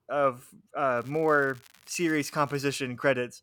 of uh, more series composition credits